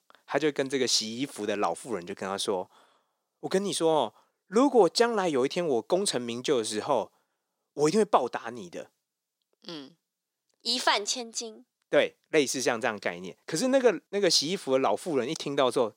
，他就跟这个洗衣服的老妇人就跟他说。我跟你说哦，如果将来有一天我功成名就的时候，我一定会报答你的。嗯，一饭千金，对，类似像这样的概念。可是那个那个洗衣服的老妇人一听到之后